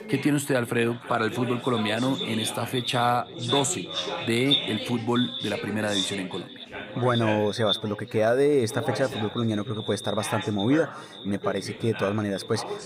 ¿Qué tiene usted, Alfredo, para el fútbol colombiano en esta fecha 12 del de fútbol de la primera división en Colombia? Bueno, Sebas, pues lo que queda de esta fecha de fútbol colombiano creo que puede estar bastante movida me parece que de todas maneras pues